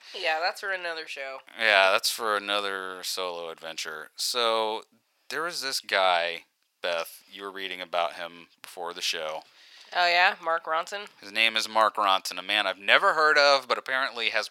Yeah, that's for another show. Yeah, that's for another solo adventure. So there was this guy, Beth. You were reading about him before the show. Oh yeah, Mark Ronson. His name is Mark Ronson, a man I've never heard of, but apparently has